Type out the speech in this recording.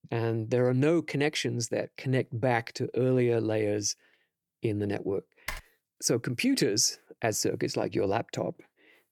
And there are no connections that connect back to earlier layers in the network. So, computers as circuits, like your laptop,